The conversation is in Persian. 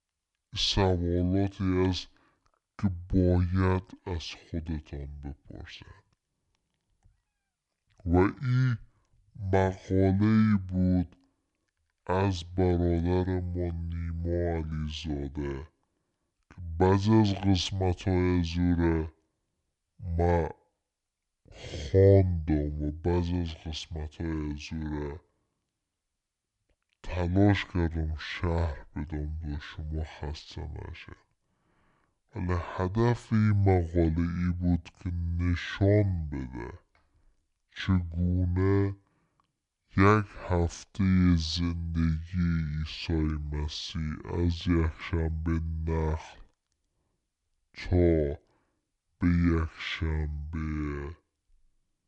سوالاتی است که باید از خودتان بپرسند. و ای مقاله ای بود از برادر ما نیما علی زاده که بعضی از قسمت های زوره ما خاندم و بعض از قسمت های از تلاش کردم شهر بدم تا شما خسته نشه ولی هدف این مقاله ای بود که نشان بده چگونه یک هفته زندگی ایسای مسیح از یک شنبه نخل تا به یک شنبه